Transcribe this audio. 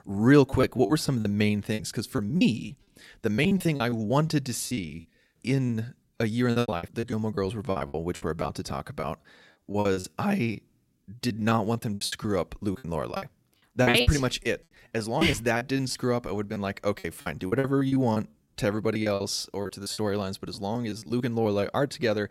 Real quick, what were some of the main things? Because for me, the main thing I wanted to see in A Year in the Life, the Gilmore Girls revival, which we're about to talk about, was I did not want them to screw up Luke and Lorelai. That right? was pretty much it. As long as that didn't screw up, I would have been like, okay, fine, do whatever you want to everybody else or to the storylines. But as long as Luke and Lorelei are together